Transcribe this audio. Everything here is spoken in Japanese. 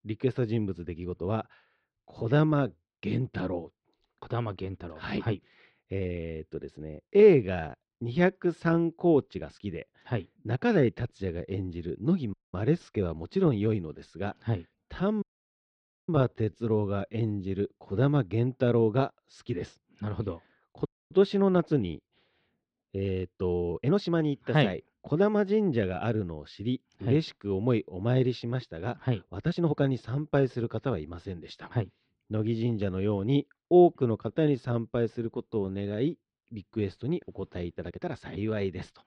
リクエスト人物出来事は小玉元太郎。小玉元太郎はい、はい、えー、っとですね A が二百三ーチが好きで、はい、中大達也が演じる乃木麻れすはもちろん良いのですがはい丹波哲郎が演じる小玉元太郎が好きですなるほど今年の夏にえー、っと江ノ島に行った際、はい、小玉神社があるのを知り、はい、嬉しく思いお参りしましたがはい私の他に参拝する方はいませんでしたはい。乃木神社のように多くの方に参拝することを願いリクエストにお答えいただけたら幸いですと